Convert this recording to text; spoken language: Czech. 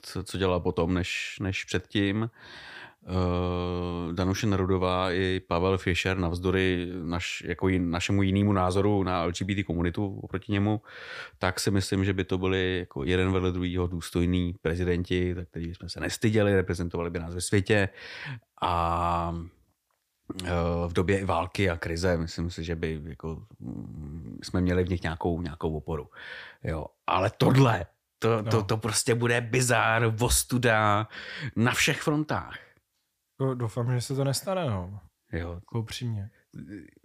co dělá potom, než, než předtím. Uh, Danuše Narudová i Pavel Fischer navzdory naš, jako j, našemu jinému názoru na LGBT komunitu oproti němu, tak si myslím, že by to byli jako jeden vedle druhého důstojný prezidenti, tak který jsme se nestyděli, reprezentovali by nás ve světě. A v době války a krize, myslím si, že by jako, jsme měli v nich nějakou, nějakou oporu. Jo, ale tohle, to, no. to, to prostě bude bizár, vostuda na všech frontách. To doufám, že se to nestane. No. Jo. Jako